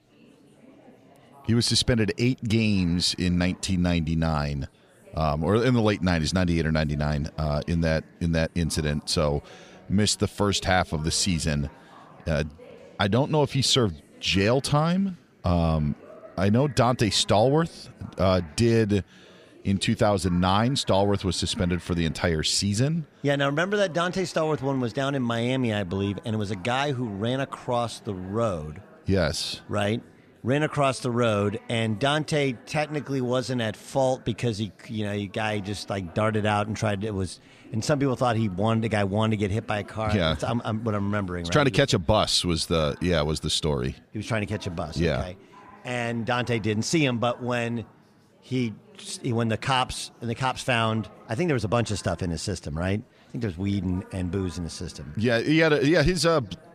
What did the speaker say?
He was suspended eight games in 1999, um, or in the late 90s, 98 or 99, uh, in that in that incident. So missed the first half of the season. Uh, I don't know if he served jail time. Um, I know Dante Stallworth uh, did. In 2009, Stalworth was suspended for the entire season. Yeah, now remember that Dante Stallworth one was down in Miami, I believe, and it was a guy who ran across the road. Yes, right, ran across the road, and Dante technically wasn't at fault because he, you know, a guy just like darted out and tried to was, and some people thought he wanted a guy wanted to get hit by a car. Yeah, that's I'm, I'm, what I'm remembering. Right? Trying to he catch was, a bus was the yeah was the story. He was trying to catch a bus. Yeah, okay? and Dante didn't see him, but when. He, he when the cops and the cops found, I think there was a bunch of stuff in his system, right? I think there's weed and, and booze in his system. Yeah, yeah, yeah. His